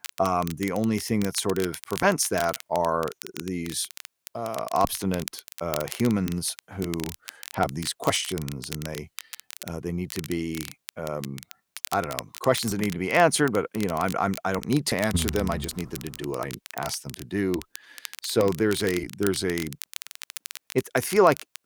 Um, the only thing that sort of prevents that are these uh, obstinate uh, humans who have these questions, and they uh, they need to be um, I don't know questions that need to be answered. But you know, I'm, I'm I don't need to answer them. I just need them to do what I ask them to do. So there's a there's a it's I feel like